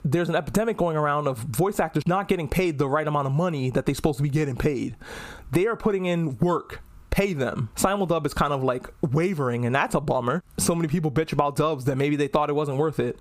There's an epidemic going around of voice actors not getting paid the right amount of money that they're supposed to be getting paid. They are putting in work. Pay them. Dub is kind of like wavering, and that's a bummer. So many people bitch about dubs that maybe they thought it wasn't worth it.